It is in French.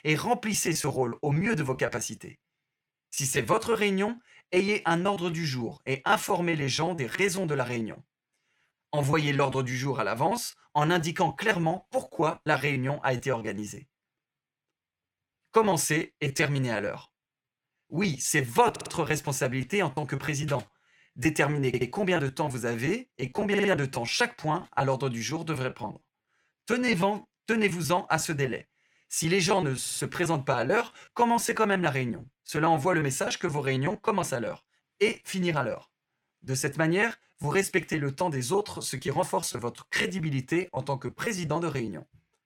et remplissez ce rôle au mieux de vos capacités. Si c'est votre réunion, ayez un ordre du jour et informez les gens des raisons de la réunion. Envoyez l'ordre du jour à l'avance en indiquant clairement pourquoi la réunion a été organisée. Commencez et terminez à l'heure. Oui, c'est votre responsabilité en tant que président. Déterminez combien de temps vous avez et combien de temps chaque point à l'ordre du jour devrait prendre. Tenez-vous-en à ce délai. Si les gens ne se présentent pas à l'heure, commencez quand même la réunion. Cela envoie le message que vos réunions commencent à l'heure et finiront à l'heure. De cette manière, vous respectez le temps des autres, ce qui renforce votre crédibilité en tant que président de réunion.